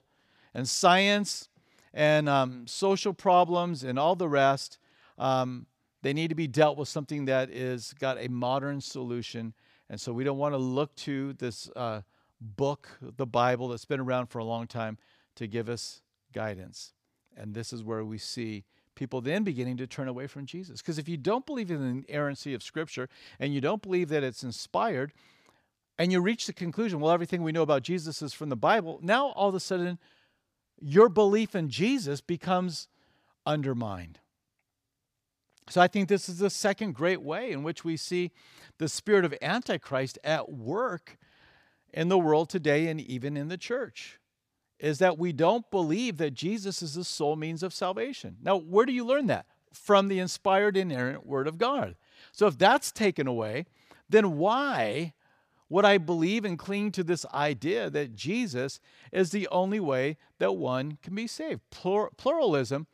and science, and um, social problems, and all the rest um, they need to be dealt with something that has got a modern solution. And so we don't want to look to this. Uh, Book, the Bible that's been around for a long time to give us guidance. And this is where we see people then beginning to turn away from Jesus. Because if you don't believe in the inerrancy of Scripture and you don't believe that it's inspired, and you reach the conclusion, well, everything we know about Jesus is from the Bible, now all of a sudden your belief in Jesus becomes undermined. So I think this is the second great way in which we see the spirit of Antichrist at work in the world today and even in the church is that we don't believe that jesus is the sole means of salvation now where do you learn that from the inspired inerrant word of god so if that's taken away then why would i believe and cling to this idea that jesus is the only way that one can be saved pluralism